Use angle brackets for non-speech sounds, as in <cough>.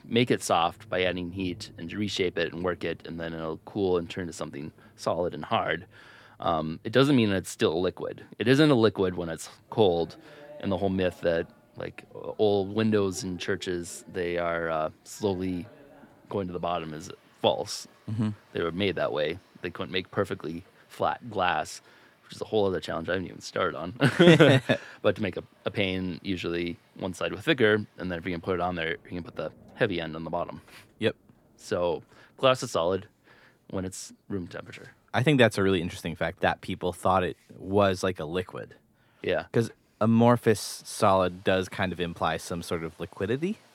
make it soft by adding heat and reshape it and work it, and then it'll cool and turn to something solid and hard. Um, it doesn't mean it's still a liquid. It isn't a liquid when it's cold. And the whole myth that like old windows in churches, they are uh, slowly going to the bottom is false. Mm-hmm. They were made that way. They couldn't make perfectly flat glass, which is a whole other challenge I haven't even started on. <laughs> <laughs> but to make a, a pane, usually one side with thicker. And then if you can put it on there, you can put the heavy end on the bottom. Yep. So glass is solid when it's room temperature i think that's a really interesting fact that people thought it was like a liquid yeah because amorphous solid does kind of imply some sort of liquidity